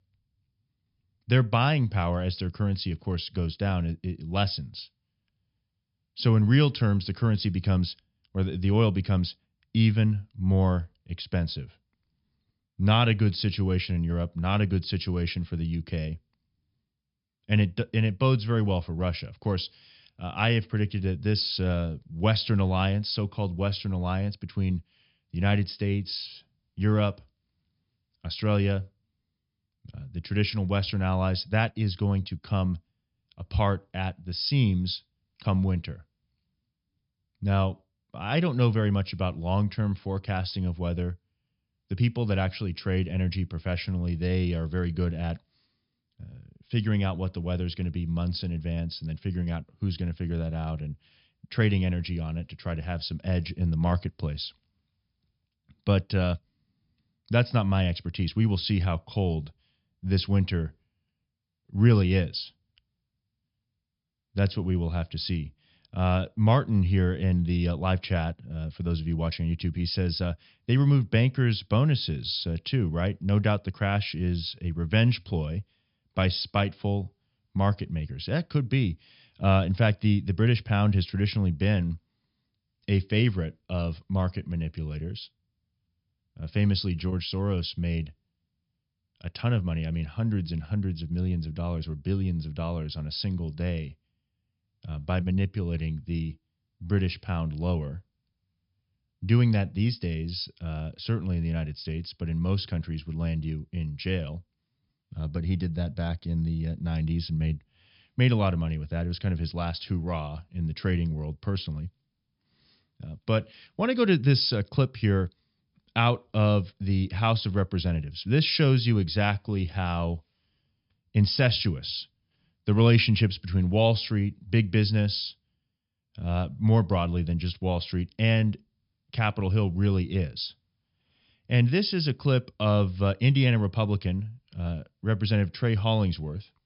Their buying power, as their currency, of course, goes down, it, it lessens. So, in real terms, the currency becomes, or the oil becomes, even more expensive. Not a good situation in Europe, not a good situation for the UK. And it, and it bodes very well for Russia. Of course, uh, I have predicted that this uh, Western alliance, so called Western alliance between the United States, Europe, Australia, uh, the traditional western allies, that is going to come apart at the seams come winter. Now, I don't know very much about long-term forecasting of weather. The people that actually trade energy professionally, they are very good at uh, figuring out what the weather is going to be months in advance and then figuring out who's going to figure that out and trading energy on it to try to have some edge in the marketplace. But uh that's not my expertise. We will see how cold this winter really is. That's what we will have to see. Uh, Martin here in the uh, live chat, uh, for those of you watching on YouTube, he says uh, they removed bankers' bonuses uh, too, right? No doubt the crash is a revenge ploy by spiteful market makers. That yeah, could be. Uh, in fact, the, the British pound has traditionally been a favorite of market manipulators. Uh, famously, George Soros made a ton of money. I mean, hundreds and hundreds of millions of dollars, or billions of dollars, on a single day uh, by manipulating the British pound lower. Doing that these days, uh, certainly in the United States, but in most countries would land you in jail. Uh, but he did that back in the uh, '90s and made made a lot of money with that. It was kind of his last hurrah in the trading world, personally. Uh, but want to go to this uh, clip here out of the house of representatives this shows you exactly how incestuous the relationships between wall street big business uh, more broadly than just wall street and capitol hill really is and this is a clip of uh, indiana republican uh, representative trey hollingsworth